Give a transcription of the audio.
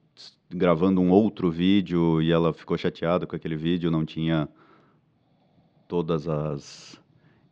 gravando um outro vídeo e ela ficou chateada com aquele vídeo não tinha todas as